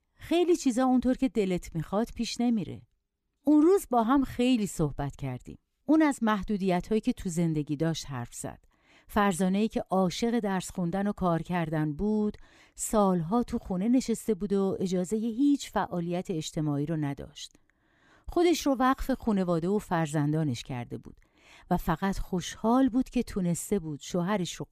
خیلی چیزا اونطور که دلت میخواد پیش نمیره. اون روز با هم خیلی صحبت کردیم. اون از محدودیت هایی که تو زندگی داشت حرف زد. فرزانه ای که عاشق درس خوندن و کار کردن بود، سالها تو خونه نشسته بود و اجازه هیچ فعالیت اجتماعی رو نداشت. خودش رو وقف خونواده و فرزندانش کرده بود و فقط خوشحال بود که تونسته بود شوهرش رو